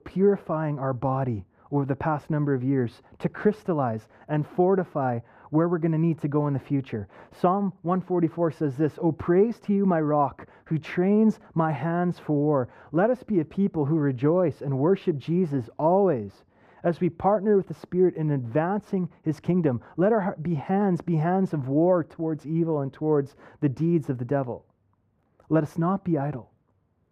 purifying our body over the past number of years to crystallize and fortify where we're going to need to go in the future. Psalm one forty four says this: "O praise to you, my rock, who trains my hands for war." Let us be a people who rejoice and worship Jesus always, as we partner with the Spirit in advancing His kingdom. Let our be hands be hands of war towards evil and towards the deeds of the devil. Let us not be idle.